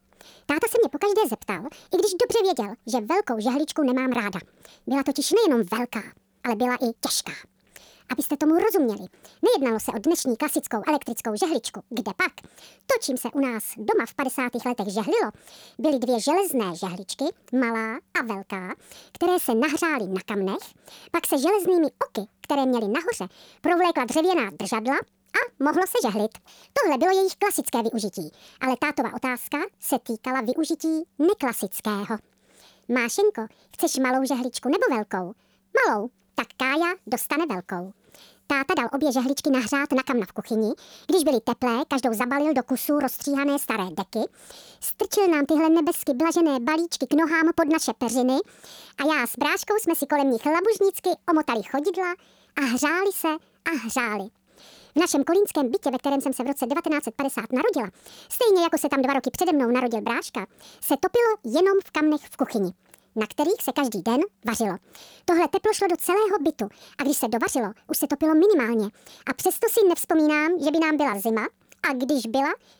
Táta se mě pokaždé zeptal, i když dobře věděl, že velkou žehličku nemám ráda. Byla totiž nejenom velká, ale byla i těžká. Abyste tomu rozuměli, nejednalo se o dnešní klasickou elektrickou žehličku. Kde pak? To, čím se u nás doma v 50. letech žehlilo, byly dvě železné žehličky, malá, a velká, které se nahřály na kamnech, pak se železnými oky, které měly nahoře, provlékla dřevěná držadla a mohlo se žehlit. Tohle bylo jejich klasické využití, ale tátová otázka se týkala využití neklasického. Mášenko, chceš malou žehličku nebo velkou? Malou, tak Kája dostane velkou. Táta dal obě žehličky nahřát na kamna v kuchyni. Když byly teplé, každou zabalil do kusů rozstříhané staré deky. Strčil nám tyhle nebesky blažené balíčky k nohám pod naše peřiny a já s bráškou jsme si kolem nich labužnicky omotali chodidla a hřáli se a hřáli. V našem kolínském bytě, ve kterém jsem se v roce 1950 narodila, stejně jako se tam dva roky přede mnou narodil bráška, se topilo jenom v kamnech v kuchyni, na kterých se každý den vařilo. Tohle teplo šlo do celého bytu a když se dovařilo, už se topilo minimálně. A přesto si nevzpomínám, že by nám byla zima a když byla,